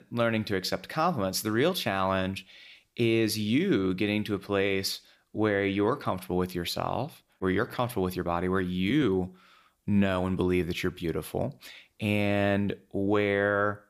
learning to accept compliments the real challenge is you getting to a place where you're comfortable with yourself where you're comfortable with your body where you Know and believe that you're beautiful, and where